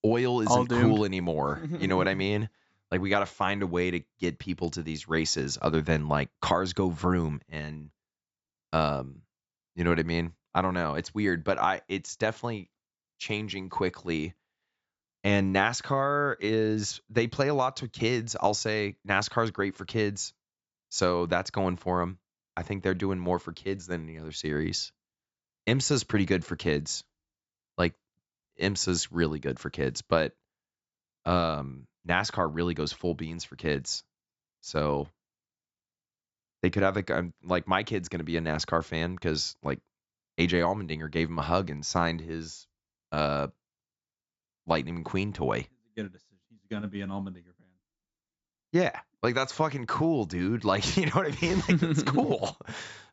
oil isn't oh, cool anymore. You know what I mean? Like we got to find a way to get people to these races other than like cars go vroom and, um, you know what I mean? I don't know. It's weird, but I it's definitely changing quickly. And NASCAR is they play a lot to kids. I'll say NASCAR's great for kids, so that's going for them. I think they're doing more for kids than any other series. IMSA is pretty good for kids. IMSA's is really good for kids, but, um, NASCAR really goes full beans for kids. So they could have a like my kid's going to be a NASCAR fan. Cause like AJ Allmendinger gave him a hug and signed his, uh, lightning queen toy. He's going to be an Allmendinger fan. Yeah. Like that's fucking cool, dude. Like, you know what I mean? Like It's cool.